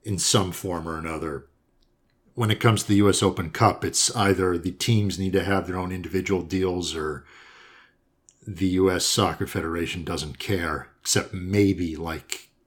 in some form or another. When it comes to the US Open Cup, it's either the teams need to have their own individual deals or the US Soccer Federation doesn't care, except maybe like